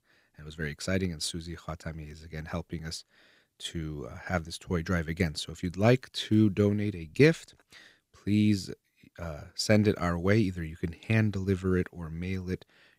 and it was very exciting. And Susie Khatami is again helping us to have this toy drive again. So if you'd like to donate a gift, Please uh, send it our way. Either you can hand deliver it or mail it